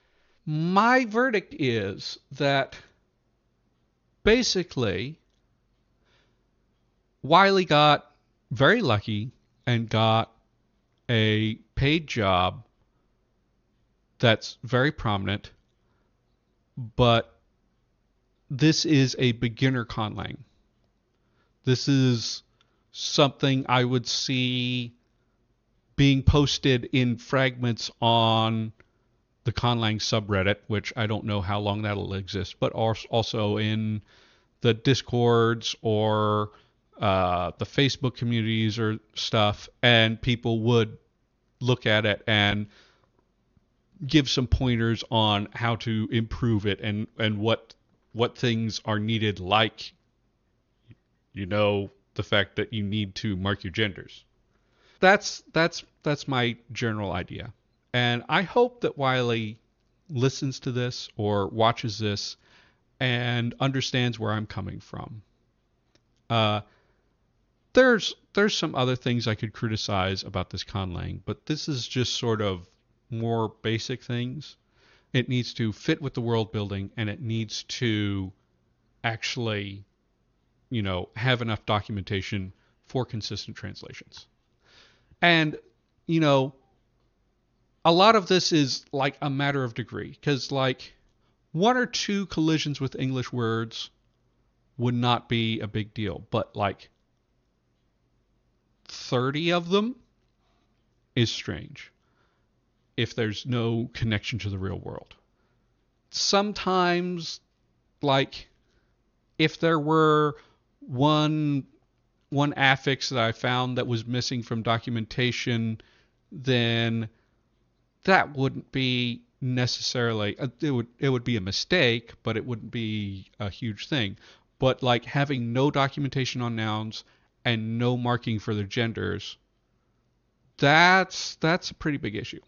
My verdict is that basically Wiley got very lucky and got. A paid job that's very prominent, but this is a beginner conlang. This is something I would see being posted in fragments on the conlang subreddit, which I don't know how long that'll exist, but also in the discords or uh, the Facebook communities or stuff. And people would look at it and give some pointers on how to improve it and, and what, what things are needed. Like, you know, the fact that you need to mark your genders. That's, that's, that's my general idea. And I hope that Wiley listens to this or watches this and understands where I'm coming from. Uh, there's there's some other things I could criticize about this conlang, but this is just sort of more basic things. It needs to fit with the world building and it needs to actually, you know, have enough documentation for consistent translations. And you know, a lot of this is like a matter of degree, because like one or two collisions with English words would not be a big deal, but like 30 of them is strange if there's no connection to the real world. Sometimes like if there were one one affix that I found that was missing from documentation then that wouldn't be necessarily it would it would be a mistake but it wouldn't be a huge thing. But like having no documentation on nouns and no marking for their genders that's, that's a pretty big issue